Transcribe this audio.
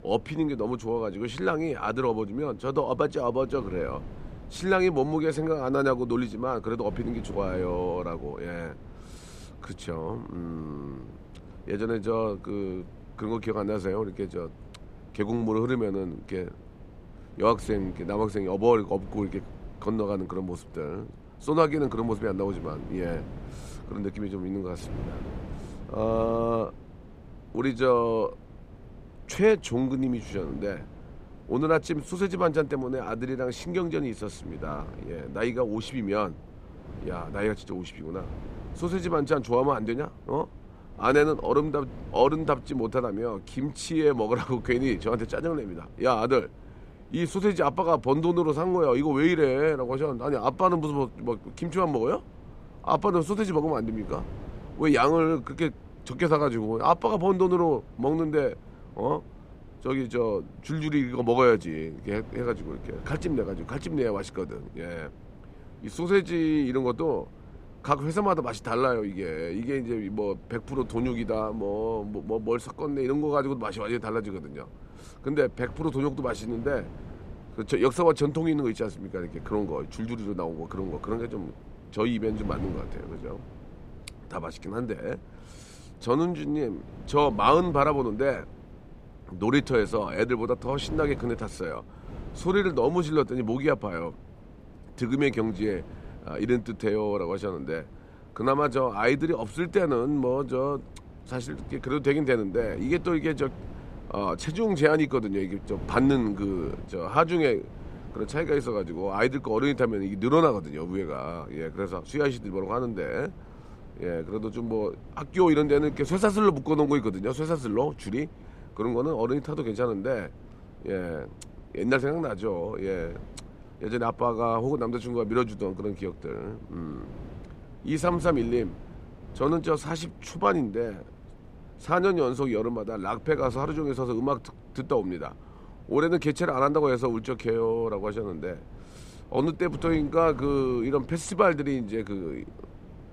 업히는 게 너무 좋아가지고 신랑이 아들 업어주면 저도 어바지 어바저 그래요 신랑이 몸무게 생각 안 하냐고 놀리지만 그래도 업히는 게 좋아요라고 예그죠 음~ 예전에 저그 그런 거 기억 안 나세요 이렇게 저 계곡물을 흐르면은 이렇게 여학생 이렇게 남학생이 업어 업고 이렇게 건너가는 그런 모습들 소나기는 그런 모습이 안 나오지만 예 그런 느낌이 좀 있는 것 같습니다. 어~ 우리 저~ 최종근 님이 주셨는데 오늘 아침 소세지 반찬 때문에 아들이랑 신경전이 있었습니다. 예 나이가 (50이면) 야 나이가 진짜 (50이구나) 소세지 반찬 좋아하면 안 되냐 어? 아내는 어른답, 어른답지 못하다며 김치에 먹으라고 괜히 저한테 짜증을 냅니다. 야 아들 이 소세지 아빠가 번 돈으로 산거예요 이거 왜 이래? 라고 하셨는데, 아니, 아빠는 무슨, 뭐, 김치만 먹어요? 아빠는 소세지 먹으면 안 됩니까? 왜 양을 그렇게 적게 사가지고, 아빠가 번 돈으로 먹는데, 어? 저기, 저, 줄줄이 이거 먹어야지. 이렇게 해, 해가지고, 이렇게 칼집내가지고, 칼집내야 맛있거든. 예. 이 소세지 이런 것도 각 회사마다 맛이 달라요, 이게. 이게 이제 뭐, 100% 돈육이다. 뭐, 뭐, 뭐뭘 섞었네. 이런 거 가지고도 맛이 완전히 달라지거든요. 근데, 100%돈욕도 맛있는데, 그, 그렇죠, 저, 역사와 전통이 있는 거 있지 않습니까? 이렇게 그런 거, 줄줄이로 나온 거, 그런 거, 그런 게 좀, 저희 이벤트 맞는 것 같아요. 그죠? 다 맛있긴 한데. 전은주님, 저, 마흔 바라보는데, 놀이터에서 애들보다 더 신나게 그네 탔어요. 소리를 너무 질렀더니 목이 아파요. 득음의 경지에, 아, 이런 뜻해요. 라고 하셨는데, 그나마 저, 아이들이 없을 때는, 뭐, 저, 사실, 그래도 되긴 되는데, 이게 또, 이게 저, 어~ 체중 제한이 있거든요. 이게 저 받는 그~ 저~ 하중에 그런 차이가 있어 가지고 아이들과 어른이 타면 이게 늘어나거든요. 무회가예 그래서 수의학 시대뭐 보러 가는데 예 그래도 좀 뭐~ 학교 이런 데는 이렇게 쇠사슬로 묶어 놓은 거 있거든요. 쇠사슬로 줄이 그런 거는 어른이 타도 괜찮은데 예 옛날 생각나죠. 예 예전에 아빠가 혹은 남자친구가 밀어주던 그런 기억들 음~ (2331님) 저는 저~ (40초반인데) 4년 연속 여름마다 락페 가서 하루종일 서서 음악 듣다옵니다. 올해는 개최를 안 한다고 해서 울적해요 라고 하셨는데 어느 때부터인가 그 이런 페스티벌들이 이제 그